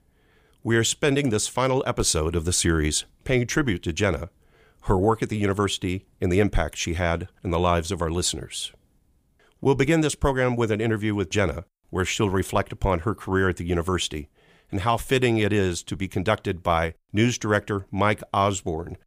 We are spending this final episode of the series paying tribute to Jenna, her work at the university, and the impact she had in the lives of our listeners. We'll begin this program with an interview with Jenna. Where she'll reflect upon her career at the university and how fitting it is to be conducted by News Director Mike Osborne